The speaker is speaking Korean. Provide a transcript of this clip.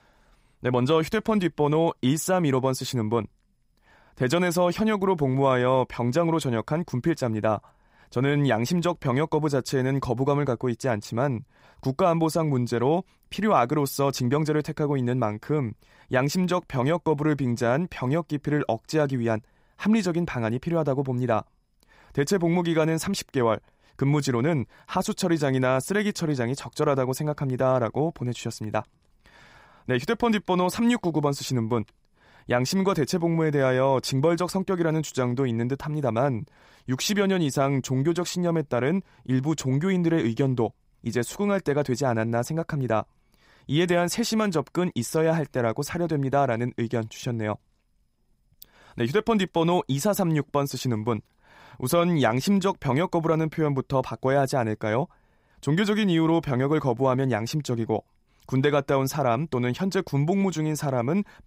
네, 먼저 휴대폰 뒷번호 2315번 쓰시는 분. 대전에서 현역으로 복무하여 병장으로 전역한 군필자입니다. 저는 양심적 병역거부 자체에는 거부감을 갖고 있지 않지만 국가안보상 문제로 필요 악으로서 징병제를 택하고 있는 만큼 양심적 병역거부를 빙자한 병역기피를 억제하기 위한 합리적인 방안이 필요하다고 봅니다. 대체복무기간은 30개월, 근무지로는 하수처리장이나 쓰레기처리장이 적절하다고 생각합니다. 라고 보내주셨습니다. 네 휴대폰 뒷번호 3699번 쓰시는 분 양심과 대체복무에 대하여 징벌적 성격이라는 주장도 있는 듯 합니다만 60여 년 이상 종교적 신념에 따른 일부 종교인들의 의견도 이제 수긍할 때가 되지 않았나 생각합니다. 이에 대한 세심한 접근이 있어야 할 때라고 사려됩니다라는 의견 주셨네요. 네, 휴대폰 뒷번호 2436번 쓰시는 분. 우선 양심적 병역 거부라는 표현부터 바꿔야 하지 않을까요? 종교적인 이유로 병역을 거부하면 양심적이고 군대 갔다 온 사람 또는 현재 군복무 중인 사람은